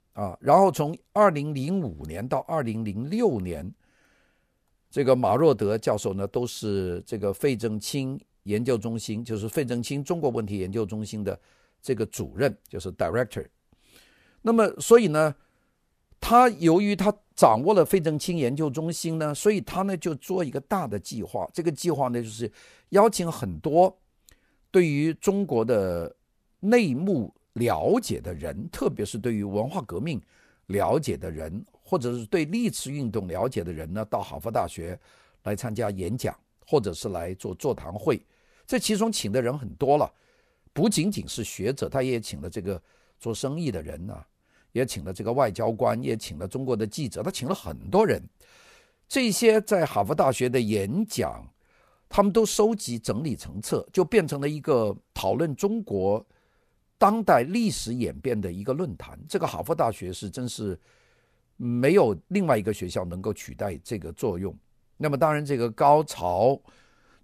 啊，然后从二零零五年到二零零六年，这个马若德教授呢，都是这个费正清研究中心，就是费正清中国问题研究中心的。这个主任就是 director，那么所以呢，他由于他掌握了费正清研究中心呢，所以他呢就做一个大的计划。这个计划呢就是邀请很多对于中国的内幕了解的人，特别是对于文化革命了解的人，或者是对历次运动了解的人呢，到哈佛大学来参加演讲，或者是来做座谈会。这其中请的人很多了。不仅仅是学者，他也请了这个做生意的人啊，也请了这个外交官，也请了中国的记者，他请了很多人。这些在哈佛大学的演讲，他们都收集整理成册，就变成了一个讨论中国当代历史演变的一个论坛。这个哈佛大学是真是没有另外一个学校能够取代这个作用。那么当然，这个高潮